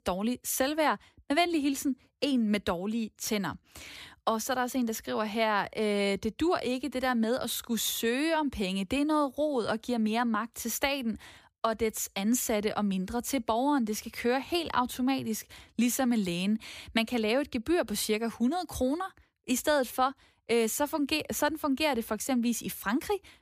dårligt selvværd. Med venlig hilsen, en med dårlige tænder. Og så er der også en, der skriver her, øh, det dur ikke det der med at skulle søge om penge. Det er noget råd og giver mere magt til staten og dets ansatte og mindre til borgeren. Det skal køre helt automatisk, ligesom med lægen. Man kan lave et gebyr på ca. 100 kroner, i stedet for. Øh, så fungerer, sådan fungerer det for fx i Frankrig,